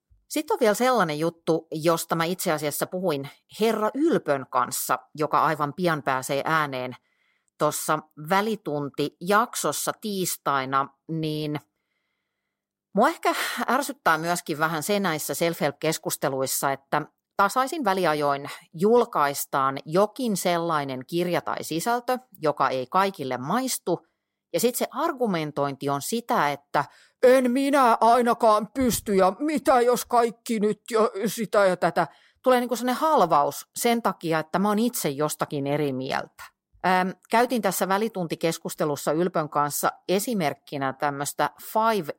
Sitten on vielä sellainen juttu, josta mä itse asiassa puhuin Herra Ylpön kanssa, joka aivan pian pääsee ääneen. Tuossa välitunti-jaksossa, tiistaina. Niin mua ehkä ärsyttää myöskin vähän se näissä self-help-keskusteluissa, että tasaisin väliajoin julkaistaan jokin sellainen kirja tai sisältö, joka ei kaikille maistu. Ja sitten se argumentointi on sitä, että en minä ainakaan pysty, ja mitä jos kaikki nyt ja sitä ja tätä. Tulee niinku sellainen halvaus sen takia, että mä olen itse jostakin eri mieltä. Ähm, käytin tässä välituntikeskustelussa Ylpön kanssa esimerkkinä tämmöistä